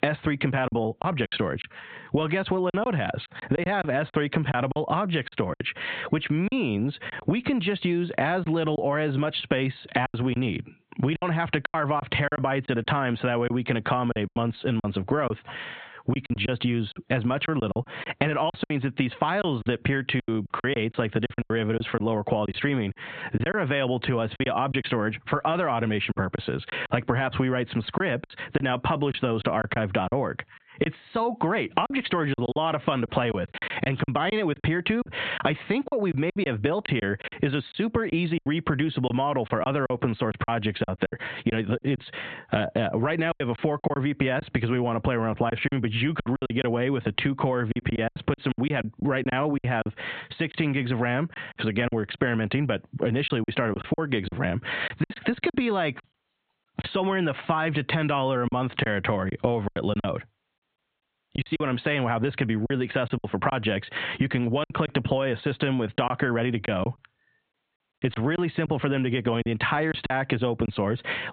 S3 compatible object storage. Well, guess what Linode has? They have S3 compatible object storage, which means we can just use as little or as much space as we need. We don't have to carve off terabytes at a time so that way we can accommodate months and months of growth. We can just use as much or little. And it also means that these files that PeerTube creates, like the different derivatives for lower quality streaming, they're available to us via object storage for other automation purposes. Like perhaps we write some scripts that now publish those to archive.org. It's so great. Object storage is a lot of fun to play with. And combining it with PeerTube, I think what we maybe have built here is a super easy reproducible model for other open source projects out there. You know, it's uh, uh, right now we have a four-core VPS because we want to play around with live streaming, but you could really get away with a two-core VPS. Put some. We had, right now we have 16 gigs of RAM because, again, we're experimenting, but initially we started with four gigs of RAM. This, this could be like somewhere in the $5 to $10 a month territory over at Linode. You see what I'm saying? How this could be really accessible for projects. You can one-click deploy a system with Docker ready to go. It's really simple for them to get going. The entire stack is open source.